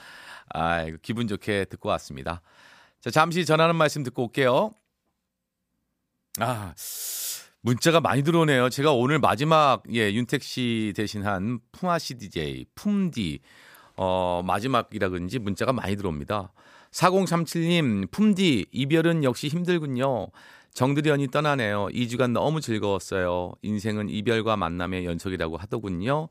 아이 기분 좋게 듣고 왔습니다. 자, 잠시 전하는 말씀 듣고 올게요. 아, 문자가 많이 들어오네요. 제가 오늘 마지막, 예, 윤택 씨 대신 한 풍아 씨 DJ, 품디, 어, 마지막이라그런지 문자가 많이 들어옵니다. 4037님 품디 이별은 역시 힘들군요 정드리언이 떠나네요 2주간 너무 즐거웠어요 인생은 이별과 만남의 연속이라고 하더군요